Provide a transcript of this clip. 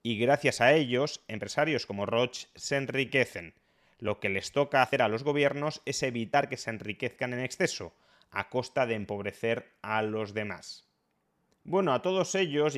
y gracias a ellos, empresarios como Roche se enriquecen. Lo que les toca hacer a los gobiernos es evitar que se enriquezcan en exceso, a costa de empobrecer a los demás. Bueno, a todos ellos